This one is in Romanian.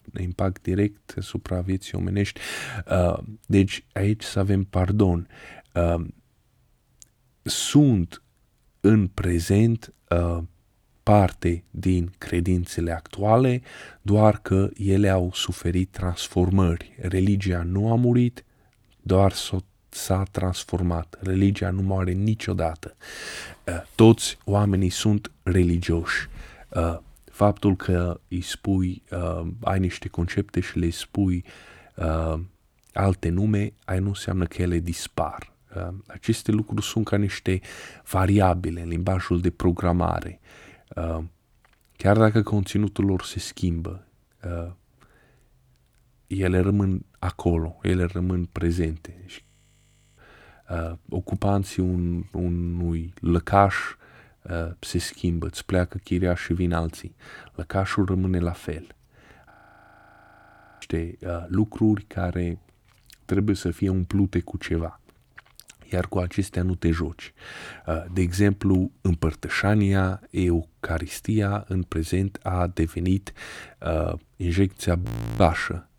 impact direct asupra vieții omenești. Uh, deci aici să avem pardon. Uh, sunt în prezent uh, parte din credințele actuale, doar că ele au suferit transformări. Religia nu a murit, doar s-a transformat. Religia nu moare niciodată. Toți oamenii sunt religioși. Faptul că îi spui, ai niște concepte și le spui alte nume, nu înseamnă că ele dispar. Aceste lucruri sunt ca niște variabile în limbajul de programare. Chiar dacă conținutul lor se schimbă, ele rămân. Acolo, ele rămân prezente și uh, ocupanții un, unui lăcaș uh, se schimbă, îți pleacă chirea și vin alții, lăcașul rămâne la fel. niște uh, lucruri care trebuie să fie umplute cu ceva, iar cu acestea nu te joci. Uh, de exemplu, împărtășania, eucaristia, în prezent a devenit uh, injecția buclucașă,